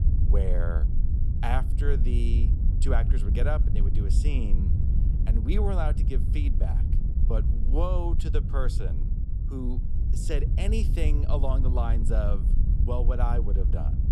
where, after the two actors would get up and they would do a scene, and we were allowed to give feedback. But woe to the person who said anything along the lines of, Well, what I would have done,